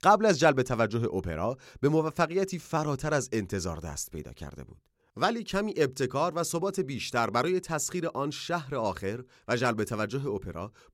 قبل از جلب توجه اپرا به موفقیتی فراتر از انتظار دست پیدا کرده بود ولی کمی ابتکار و ثبات بیشتر برای تسخیر آن شهر آخر و جلب توجه اپرا